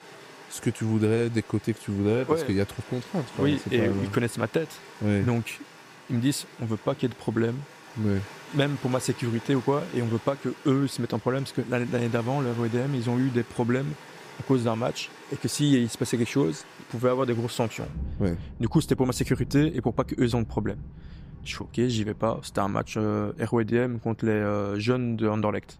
ce que tu voudrais, des côtés que tu voudrais, ouais. parce qu'il y a trop de contraintes. Enfin, oui. C'est pas... Et euh... ils connaissent ma tête, ouais. donc ils me disent on veut pas qu'il y ait de problème, ouais. même pour ma sécurité ou quoi, et on veut pas que eux ils se mettent en problème, parce que l'année d'avant, leur EDM, ils ont eu des problèmes à cause d'un match, et que s'il il se passait quelque chose, ils pouvaient avoir des grosses sanctions. Ouais. Du coup, c'était pour ma sécurité et pour pas que eux aient de problème. Choqué, okay, j'y vais pas. C'était un match euh, RWDM contre les euh, jeunes de Underlecht.